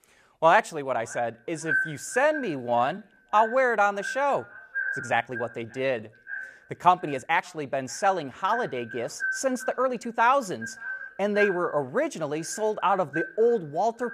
Well, actually, what I said is if you send me one, I'll wear it on the show. It's exactly what they did. The company has actually been selling holiday gifts since the early 2000s. And they were originally sold out of the old Walter